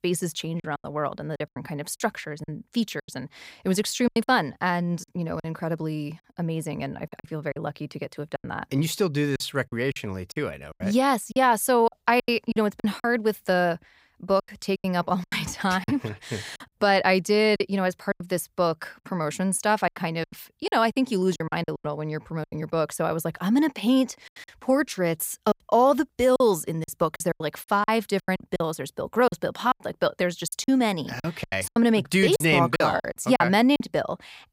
faces change around the world and the different kind of structures and features. And it was extremely fun and, you know, an incredibly. Amazing, and I, f- I feel very lucky to get to have done that. And you still do this recreationally, too, I know, right? Yes, yeah. So I, you know, it's been hard with the book taking up all my time. But I did, you know, as part of this book promotion stuff, I kind of, you know, I think you lose your mind a little when you're promoting your book. So I was like, I'm going to paint portraits of all the bills in this book because there are like five different bills. There's Bill Gross, Bill Podlick, Bill. There's just too many. Okay. So I'm going to make big baseball named Bill. cards. Okay. Yeah, men named Bill.